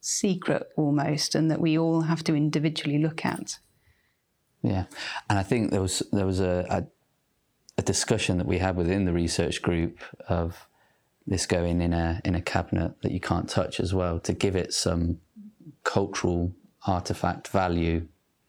secret almost and that we all have to individually look at yeah, and I think there was there was a, a a discussion that we had within the research group of this going in a in a cabinet that you can't touch as well to give it some cultural artifact value